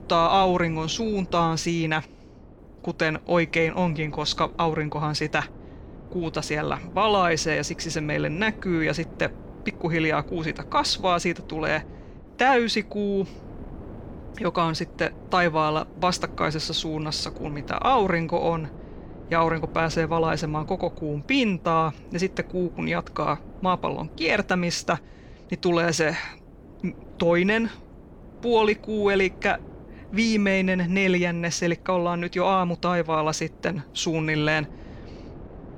auringon suuntaan siinä, kuten oikein onkin, koska aurinkohan sitä kuuta siellä valaisee ja siksi se meille näkyy. ja sitten pikkuhiljaa kuu siitä kasvaa, siitä tulee täysikuu, joka on sitten taivaalla vastakkaisessa suunnassa kuin mitä aurinko on. Ja aurinko pääsee valaisemaan koko kuun pintaa ja sitten kuu kun jatkaa maapallon kiertämistä, niin tulee se toinen puolikuu, eli viimeinen neljännes, eli ollaan nyt jo aamu taivaalla sitten suunnilleen.